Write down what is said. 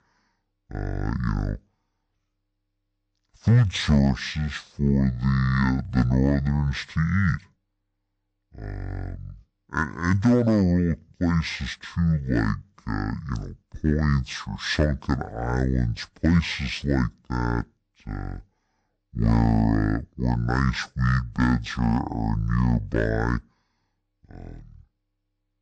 uh, you know, food sources for the uh, the northerns to eat. Um, and, and don't overlook places too like, uh, you know, points or sunken islands, places like that uh, where uh, where nice weed beds are, are nearby. Um,